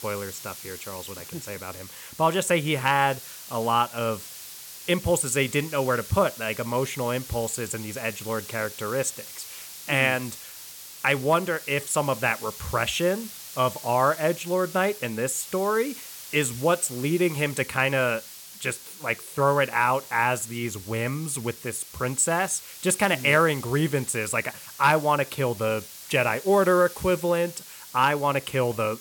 stuff here, Charles. What I can say about him, but I'll just say he had a lot of impulses they didn't know where to put, like emotional impulses and these edge lord characteristics. Mm-hmm. And I wonder if some of that repression of our edge lord knight in this story is what's leading him to kind of just like throw it out as these whims with this princess, just kind of mm-hmm. airing grievances, like I want to kill the. Jedi Order equivalent. I want to kill the